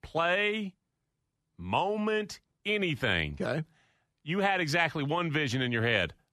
play, moment, anything. Okay. You had exactly one vision in your head